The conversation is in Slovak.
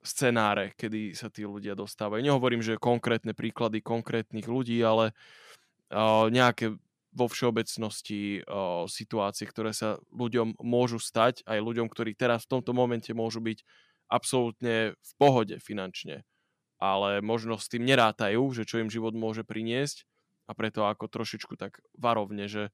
scenáre, kedy sa tí ľudia dostávajú. Nehovorím, že konkrétne príklady konkrétnych ľudí, ale o, nejaké vo všeobecnosti o, situácie, ktoré sa ľuďom môžu stať, aj ľuďom, ktorí teraz v tomto momente môžu byť absolútne v pohode finančne, ale možno s tým nerátajú, že čo im život môže priniesť a preto ako trošičku tak varovne, že